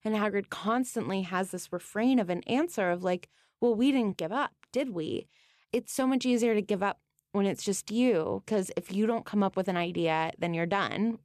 And Haggard constantly has this refrain of an answer of, like, well, we didn't give up, did we? It's so much easier to give up when it's just you, because if you don't come up with an idea, then you're done.